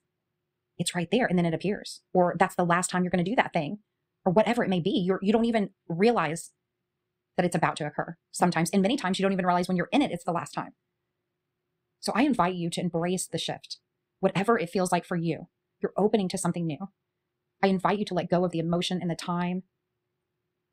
it's right there. And then it appears. Or that's the last time you're going to do that thing, or whatever it may be. You're, you don't even realize that it's about to occur sometimes. And many times you don't even realize when you're in it, it's the last time. So I invite you to embrace the shift. Whatever it feels like for you, you're opening to something new. I invite you to let go of the emotion and the time.